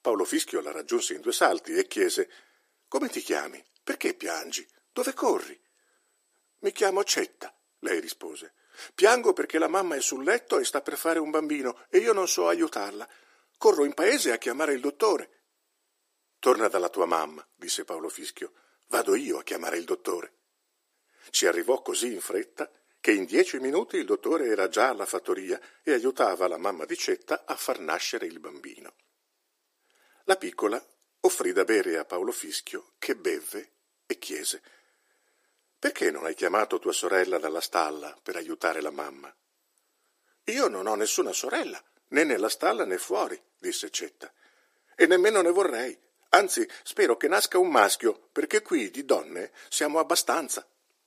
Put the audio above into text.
Paolo Fischio la raggiunse in due salti e chiese: Come ti chiami? Perché piangi? Dove corri? Mi chiamo Cetta, lei rispose. Piango perché la mamma è sul letto e sta per fare un bambino e io non so aiutarla. Corro in paese a chiamare il dottore. Torna dalla tua mamma, disse Paolo Fischio. Vado io a chiamare il dottore. Ci arrivò così in fretta che in dieci minuti il dottore era già alla fattoria e aiutava la mamma di Cetta a far nascere il bambino. La piccola offrì da bere a Paolo Fischio, che bevve e chiese: Perché non hai chiamato tua sorella dalla stalla per aiutare la mamma? Io non ho nessuna sorella, né nella stalla né fuori, disse Cetta. E nemmeno ne vorrei. Anzi, spero che nasca un maschio, perché qui di donne siamo abbastanza.